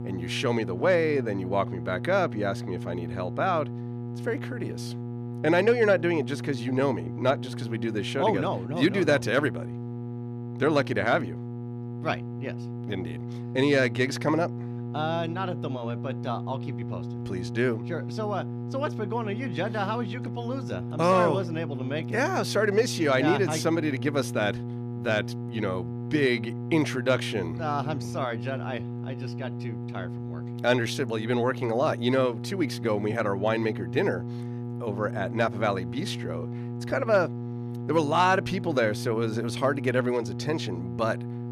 and you show me the way. Then you walk me back up. You ask me if I need help out. It's very courteous. And I know you're not doing it just because you know me, not just because we do this show. Oh, together. no, no. You no, do that no. to everybody. They're lucky to have you. Right. Yes. Indeed. Any uh, gigs coming up? Uh not at the moment, but uh I'll keep you posted. Please do. Sure. So uh so what's been going on you, Judd how was you I'm oh, sorry I wasn't able to make it Yeah, sorry to miss you. I yeah, needed I... somebody to give us that that, you know, big introduction. Uh mm-hmm. I'm sorry, Judd, I, I just got too tired from work. I understood. Well you've been working a lot. You know, two weeks ago when we had our winemaker dinner over at Napa Valley Bistro, it's kind of a there were a lot of people there, so it was it was hard to get everyone's attention, but